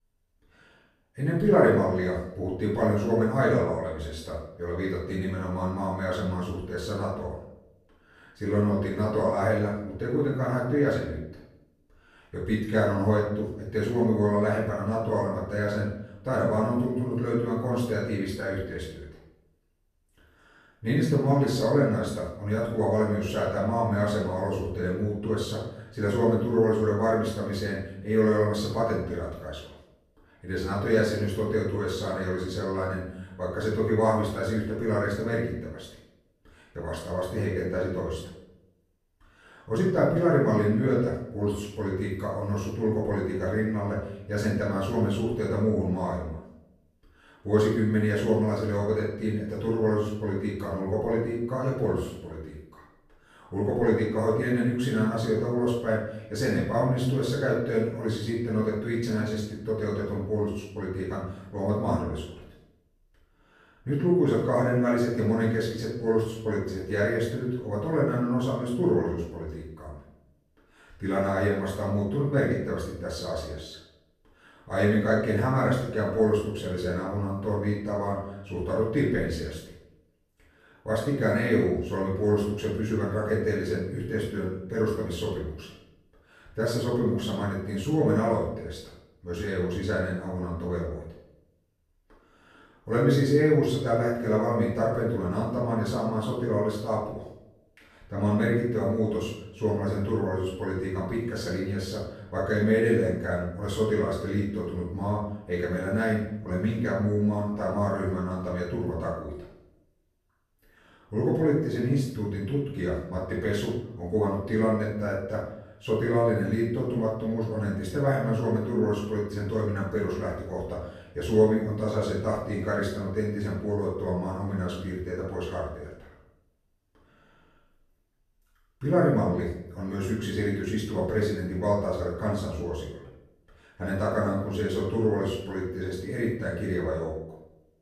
Ennen pilarimallia puhuttiin paljon Suomen aidalla olemisesta, jolla viitattiin nimenomaan maamme asemaan suhteessa NATOon. Silloin oltiin NATOa lähellä, mutta ei kuitenkaan haettu jäsenyttä. Jo pitkään on hoettu, ettei Suomi voi olla lähempänä NATOa olematta jäsen, Taina vaan on tuntunut löytyvän konstia tiivistää yhteistyötä. Niinistön mallissa olennaista on jatkuva valmius säätää maamme asemaa olosuhteiden muuttuessa, sillä Suomen turvallisuuden varmistamiseen ei ole olemassa patenttiratkaisua. Edes nato toteutuessaan ei olisi sellainen, vaikka se toki vahvistaisi yhtä pilareista merkittävästi. Ja vastaavasti heikentäisi toista. Osittain pilarimallin myötä puolustuspolitiikka on noussut ulkopolitiikan rinnalle jäsentämään Suomen suhteita muuhun maailmaan. Vuosikymmeniä suomalaisille opetettiin, että turvallisuuspolitiikka on ulkopolitiikkaa ja puolustuspolitiikkaa. Ulkopolitiikka hoiti ennen yksinään asioita ulospäin, ja sen epäonnistuessa käyttöön olisi sitten otettu itsenäisesti toteutetun puolustuspolitiikan luomat mahdollisuudet. Nyt lukuisat kahdenväliset ja monenkeskiset puolustuspoliittiset järjestelyt ovat olennainen osa myös turvallisuuspolitiikkaamme. Tilana aiemmasta on muuttunut merkittävästi tässä asiassa. Aiemmin kaikkein hämärästikään puolustukselliseen avunantoon viittaavaan suhtauduttiin pensiästi. Vastikään EU solmi puolustuksen pysyvän rakenteellisen yhteistyön perustamissopimuksen. Tässä sopimuksessa mainittiin Suomen aloitteesta myös EUn sisäinen avunantovelvoite. Olemme siis EU-ssa tällä hetkellä valmiit tarpeen tulen antamaan ja saamaan sotilaallista apua. Tämä on merkittävä muutos suomalaisen turvallisuuspolitiikan pitkässä linjassa, vaikka emme edelleenkään ole sotilaisten liittoutunut maa, eikä meillä näin ole minkään muun maan tai maaryhmän antamia turvatakuita. Ulkopoliittisen instituutin tutkija Matti Pesu on kuvannut tilannetta, että Sotilaallinen liittoutumattomuus on entistä vähemmän Suomen turvallisuuspoliittisen toiminnan peruslähtökohta, ja Suomi on tasaisen tahtiin karistanut entisen puolueettoman maan ominaispiirteitä pois harteeltaan. Pilarimalli on myös yksi selitys istuvan presidentin valtaisalle kansansuosiolle. Hänen takanaan kun seisoo turvallisuuspoliittisesti erittäin kirjava joukko.